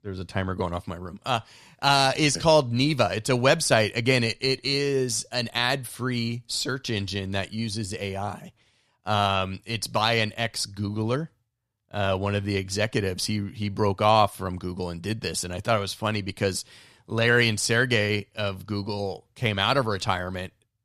there's a timer going off my room. Uh, uh is called Neva. It's a website. Again, it, it is an ad free search engine that uses AI. Um, it's by an ex Googler, uh, one of the executives. He he broke off from Google and did this. And I thought it was funny because Larry and Sergey of Google came out of retirement